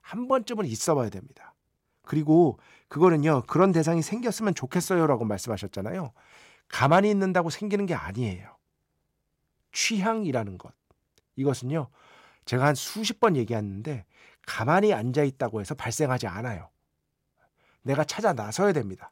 한 번쯤은 있어 봐야 됩니다. 그리고 그거는요, 그런 대상이 생겼으면 좋겠어요 라고 말씀하셨잖아요. 가만히 있는다고 생기는 게 아니에요. 취향이라는 것. 이것은요, 제가 한 수십 번얘기했는데 가만히 앉아있다고 해서 발생하지 않아요. 내가 찾아 나서야 됩니다.